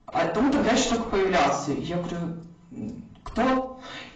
а он тогда еще только появлялся. И я говорю, кто?